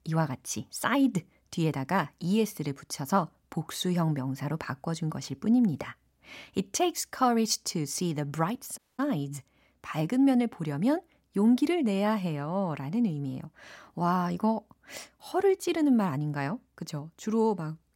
이와 같이 side 뒤에다가 es를 붙여서 복수형 명사로 바꿔준 것일 뿐입니다. It takes courage to see the bright sides. 밝은 면을 보려면 용기를 내야 해요 라는 의미예요. 와 이거 허를 찌르는 말 아닌가요? 그죠? 주로 막